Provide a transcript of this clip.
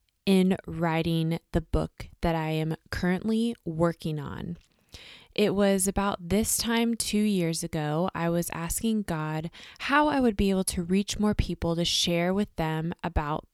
in writing the book that I am currently working on. It was about this time, two years ago, I was asking God how I would be able to reach more people to share with them about